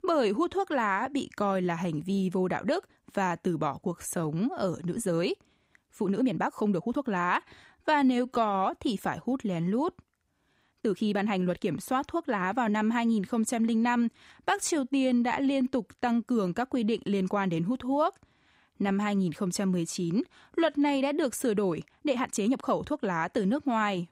bởi hút thuốc lá bị coi là hành vi vô đạo đức và từ bỏ cuộc sống ở nữ giới. Phụ nữ miền Bắc không được hút thuốc lá và nếu có thì phải hút lén lút. Từ khi ban hành Luật Kiểm soát thuốc lá vào năm 2005, Bắc Triều Tiên đã liên tục tăng cường các quy định liên quan đến hút thuốc. Năm 2019, luật này đã được sửa đổi để hạn chế nhập khẩu thuốc lá từ nước ngoài